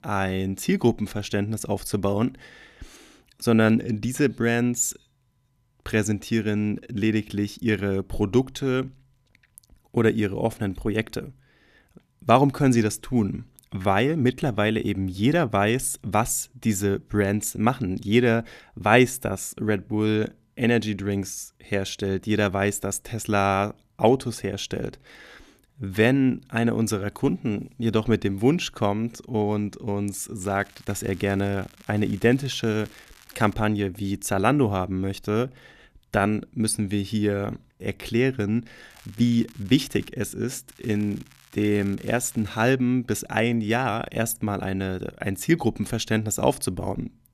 ein Zielgruppenverständnis aufzubauen, sondern diese Brands präsentieren lediglich ihre Produkte oder ihre offenen Projekte. Warum können sie das tun? Weil mittlerweile eben jeder weiß, was diese Brands machen. Jeder weiß, dass Red Bull Energy Drinks herstellt. Jeder weiß, dass Tesla Autos herstellt. Wenn einer unserer Kunden jedoch mit dem Wunsch kommt und uns sagt, dass er gerne eine identische Kampagne wie Zalando haben möchte, dann müssen wir hier erklären, wie wichtig es ist, in dem ersten halben bis ein Jahr erstmal ein Zielgruppenverständnis aufzubauen.